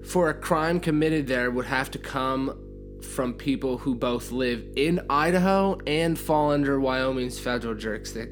for a crime committed there would have to come. From people who both live in Idaho and fall under Wyoming's federal